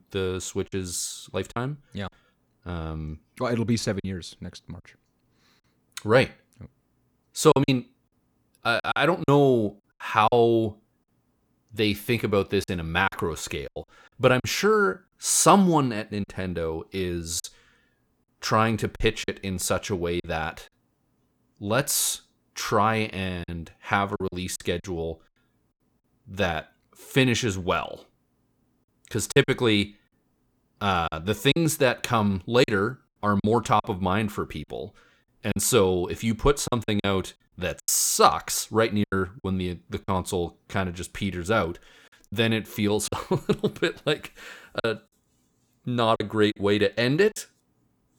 the Switch's lifetime. Yeah. Um, well, it'll be seven years next March. Right. Yep. So I mean, I I don't know how they think about this in a macro scale, but I'm sure. Someone at Nintendo is trying to pitch it in such a way that let's try and have a release schedule that finishes well, because typically uh, the things that come later are more top of mind for people, and so if you put something out that sucks right near when the the console kind of just peters out, then it feels a little bit like a. Not a great way to end it,